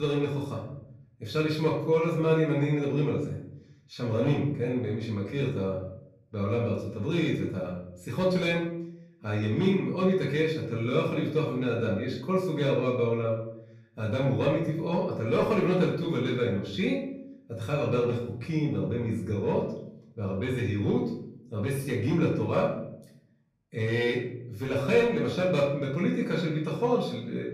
נכוחה. אפשר לשמוע כל הזמן ימנים מדברים על זה. שמרנים, כן, מי שמכיר את העולם בארצות הברית ואת השיחות שלהם. הימין מאוד מתעקש, אתה לא יכול לבטוח בבני אדם, יש כל סוגי הרוע בעולם. האדם הוא רע מטבעו, אתה לא יכול לבנות על טוב הלב האנושי, אתה חייב הרבה הרבה חוקים והרבה מסגרות והרבה זהירות, הרבה סייגים לתורה. ולכן, למשל, בפוליטיקה של ביטחון, של...